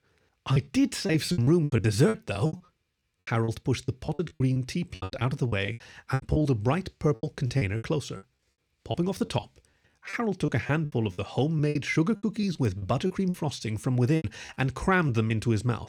I did save some room for dessert, though. Harold pushed the potted green tea plant out of the way and pulled a bright purple container closer. Popping off the top, Harold took a handful of the homemade sugar cookies with buttercream frosting from within and crammed them into his